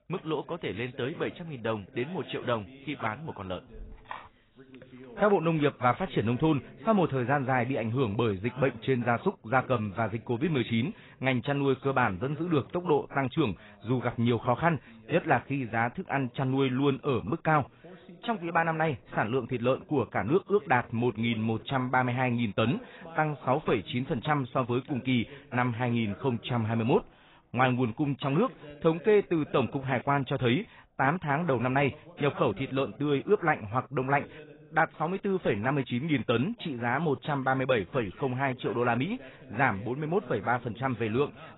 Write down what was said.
mức lỗ có thể lên tới 700.000 đồng đến 1 triệu đồng khi bán một con lợn. Theo Bộ Nông nghiệp và Phát triển Nông thôn, sau một thời gian dài bị ảnh hưởng bởi dịch bệnh trên gia súc, gia cầm và dịch COVID-19, ngành chăn nuôi cơ bản vẫn giữ được tốc độ tăng trưởng dù gặp nhiều khó khăn, nhất là khi giá thức ăn chăn nuôi luôn ở mức cao. Trong quý 3 năm nay, sản lượng thịt lợn của cả nước ước đạt 1.132.000 tấn, tăng 6,9% so với cùng kỳ năm 2021. Ngoài nguồn cung trong nước, thống kê từ Tổng cục Hải quan cho thấy 8 tháng đầu năm nay, nhập khẩu thịt lợn tươi ướp lạnh hoặc đông lạnh đạt 64,59 nghìn tấn trị giá 137,02 triệu đô la Mỹ, giảm 41,3% về lượng